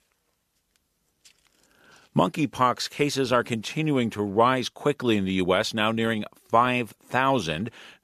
Monkeypox cases are continuing to rise quickly in the U.S., now nearing 5,000.